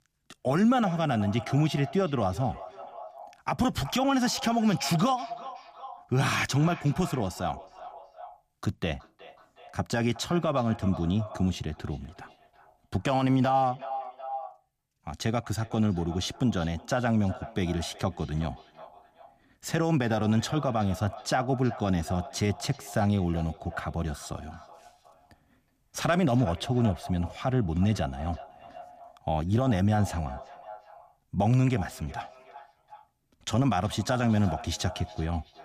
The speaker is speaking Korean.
얼마나 화가 났는지 교무실에 뛰어 들어와서 앞으로 북경원에서 시켜 먹으면 죽어? 와, 정말 공포스러웠어요. 그때 갑자기 철가방을 든 분이 교무실에 들어옵니다. 북경원입니다. 제가 그 사건을 모르고 10분 전에 짜장면 곱빼기를 시켰거든요. 새로운 배달원은 철가방에서 짜고 불 꺼내서 제 책상에 올려놓고 가버렸어요. 사람이 너무 어처구니 없으면 화를 못 내잖아요. 어, 이런 애매한 상황 먹는 게 맞습니다. 저는 말없이 짜장면을 먹기 시작했고요.